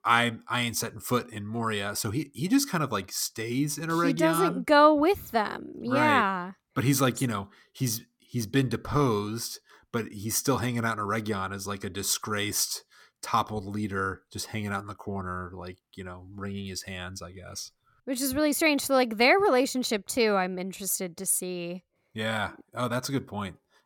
i I ain't setting foot in Moria. So he, he just kind of like stays in Eregion He doesn't go with them. Right. Yeah. But he's like, you know, he's he's been deposed but he's still hanging out in a region as like a disgraced toppled leader just hanging out in the corner like you know wringing his hands i guess which is really strange so like their relationship too i'm interested to see yeah oh that's a good point